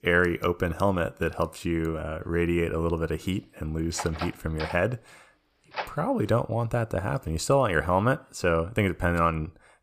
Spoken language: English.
airy, open helmet that helps you uh, radiate a little bit of heat and lose some heat from your head probably don't want that to happen you still want your helmet so i think depending on